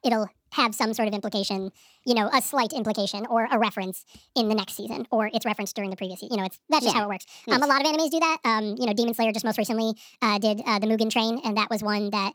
it'll have some sort of implication you know a slight implication or a reference in the next season or it's referenced during the previous season. You know, it's that's just yeah. how it works. Nice. Um a lot of animes do that. Um, you know, Demon Slayer just most recently uh did uh, the Mugen train, and that was one that